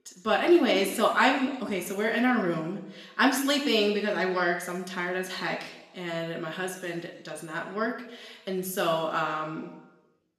But anyways, so I'm okay. So we're in our room. I'm sleeping because I work. So I'm tired as heck. And my husband does not work, and so um,